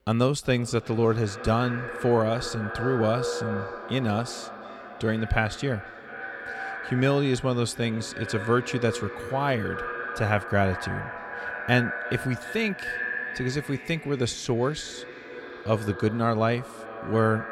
on those things that the Lord has done for us and through us and in us during the past year. Humility is one of those things, it's a virtue that's required to have gratitude. And if we think because if we think we're the source of the good in our life, we're